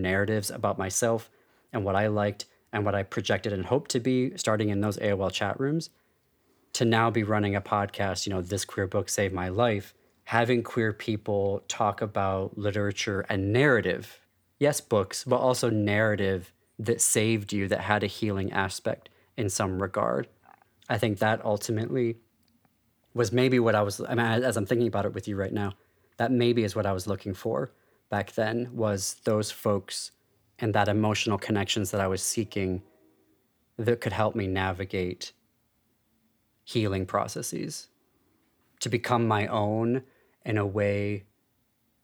narratives about myself and what I liked and what I projected and hoped to be starting in those AOL chat rooms to now be running a podcast, you know, This Queer Book Saved My Life, having queer people talk about literature and narrative yes books but also narrative that saved you that had a healing aspect in some regard i think that ultimately was maybe what i was I mean, as i'm thinking about it with you right now that maybe is what i was looking for back then was those folks and that emotional connections that i was seeking that could help me navigate healing processes to become my own in a way